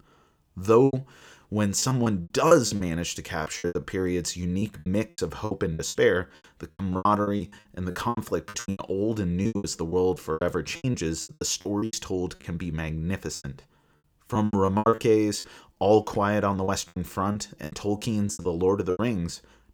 Though, when someone does manage to capture the period's unique mix of hope and despair, the camaraderie and the conflict between old and new as the world forever changes, the stories told can be magnificent. From Remarque's, all Quiet on the Western Front and Tolkien's The Lord of the Rings,